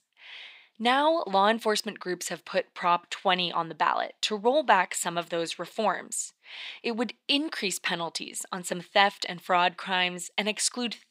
Now, law enforcement groups have put Prop 20 on the ballot to roll back some of those reforms. It would increase penalties on some theft and fraud crimes and exclude